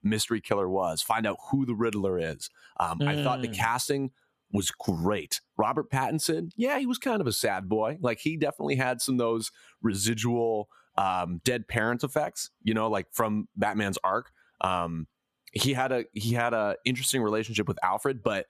Mystery Killer was. Find out who the Riddler is. Um, mm. I thought the casting was great. Robert Pattinson, yeah, he was kind of a sad boy. Like he definitely had some of those residual um dead parents effects, you know, like from Batman's arc. Um he had a he had a interesting relationship with Alfred, but